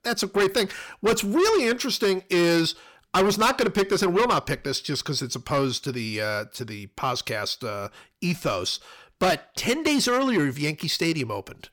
That's a great thing. What's really interesting is I was not going to pick this, and will not pick this, just because it's opposed to the uh, to the podcast uh, ethos. But ten days earlier, Yankee Stadium opened,